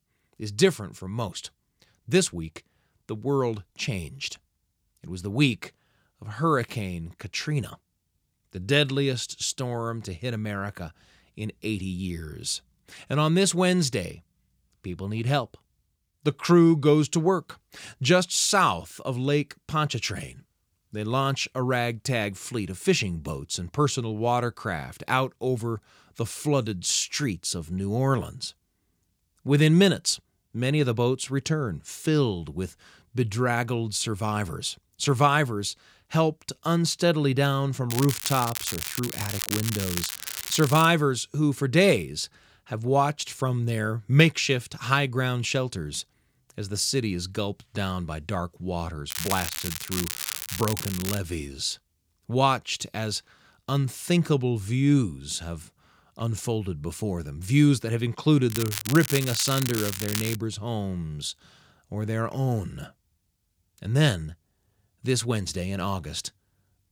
is different from most. This week the world changed. It was the week of Hurricane Katrina, the deadliest storm to hit America in 80 years. And on this Wednesday, People need help. The crew goes to work just south of Lake Pontchartrain. They launch a ragtag fleet of fishing boats and personal watercraft out over the flooded streets of New Orleans. Within minutes, many of the boats return, filled with bedraggled survivors. Survivors helped unsteadily down from rooftops or through attic windows. Survivors who, for days, have watched from their makeshift high ground shelters as the city is gulped down by dark waters, blasted through broken levees, watched as unthinkable views have unfolded before them, views that have included the ripping asunder of their neighbors' homes or their own. And then, this Wednesday in August,